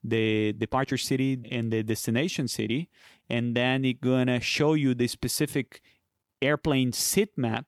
the departure city, and the destination city, and then it's gonna show you the specific. Airplane sit